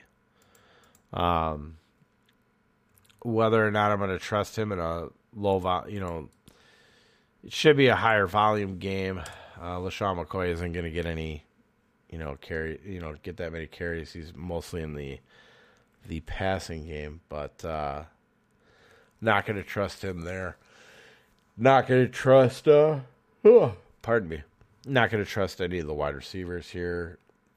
Um, Whether or not I'm going to trust him in a low volume, you know, it should be a higher volume game. Uh, LaShawn McCoy isn't going to get any, you know, carry, you know, get that many carries. He's mostly in the the passing game, but uh, not going to trust him there. Not going to trust, uh, oh, pardon me, not going to trust any of the wide receivers here,